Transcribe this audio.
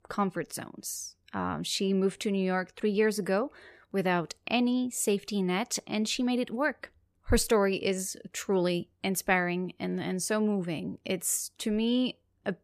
comfort zones. Uh, she moved to New York three years ago without any safety net and she made it work. Her story is truly inspiring and, and so moving. It's to me a